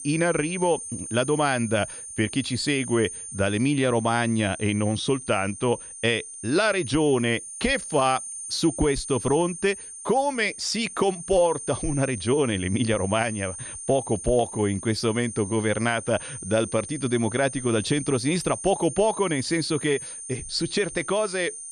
in arrivo la domanda per chi ci segue dall'Emilia Romagna e non soltanto è la regione che fa su questo fronte, come si comporta una regione, l'Emilia-Romagna, poco poco in questo momento governata dal Partito Democratico, dal centro-sinistra? Poco poco, nel senso che eh, su certe cose